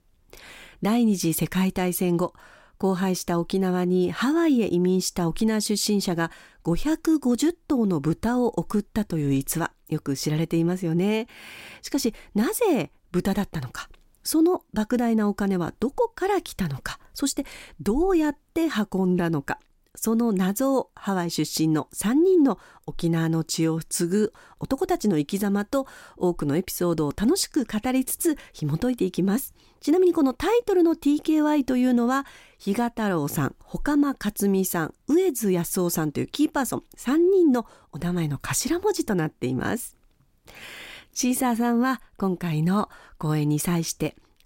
第二次世界大戦後荒廃した沖縄にハワイへ移民した沖縄出身者が550頭の豚を贈ったという逸話よく知られていますよねしかしなぜ豚だったのかその莫大なお金はどこから来たのかそしてどうやって運んだのかその謎をハワイ出身の3人の沖縄の地を継ぐ男たちの生き様と多くのエピソードを楽しく語りつつ紐解いていきますちなみにこのタイトルの TKY というのは日賀太郎さん穂川勝美さん上津康夫さんというキーパーソン3人のお名前の頭文字となっていますシーサーさんは今回の公演に際して